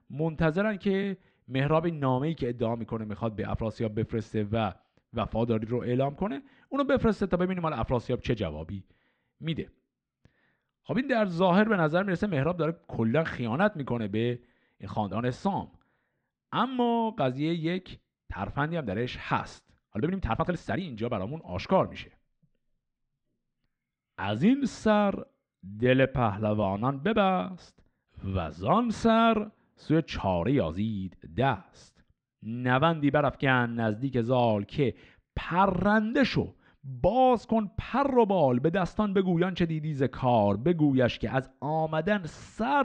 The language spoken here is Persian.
منتظرن که مهراب نامه‌ای که ادعا میکنه میخواد به افراسیاب بفرسته و وفاداری رو اعلام کنه اونو بفرسته تا ببینیم حالا افراسیاب چه جوابی میده خب این در ظاهر به نظر میرسه مهراب داره کلا خیانت میکنه به این خاندان سام اما قضیه یک ترفندی هم درش هست حالا ببینیم ترفند خیلی سری اینجا برامون آشکار میشه از این سر دل پهلوانان ببست و زان سر سوی چاره یازید دست نوندی برفکن نزدیک زال که پرنده پر شو باز کن پر رو بال به دستان بگویان چه دیدی کار بگویش که از آمدن